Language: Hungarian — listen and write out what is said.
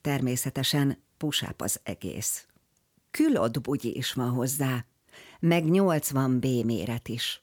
Természetesen pusáp az egész. Külod bugyi is van hozzá, meg 80 B méret is